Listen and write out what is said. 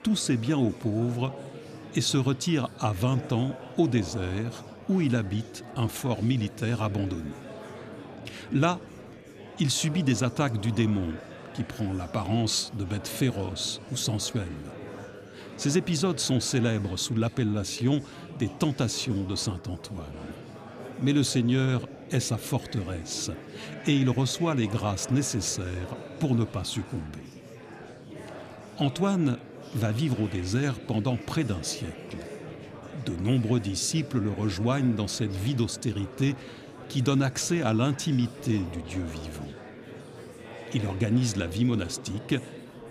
tous ses biens aux pauvres, et se retire à 20 ans au désert où il habite un fort militaire abandonné. Là, il subit des attaques du démon qui prend l'apparence de bêtes féroces ou sensuelles. Ces épisodes sont célèbres sous l'appellation des tentations de Saint-Antoine. Mais le Seigneur est sa forteresse et il reçoit les grâces nécessaires pour ne pas succomber. Antoine va vivre au désert pendant près d'un siècle. De nombreux disciples le rejoignent dans cette vie d'austérité qui donne accès à l'intimité du Dieu vivant. Il organise la vie monastique